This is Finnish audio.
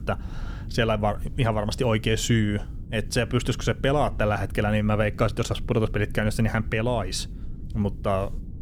siellä ei var- ihan varmasti oikea syy, että se pystyisikö se pelaa tällä hetkellä, niin mä veikkaan, että jos olisi pudotuspelit käynnissä, niin hän pelaisi, mutta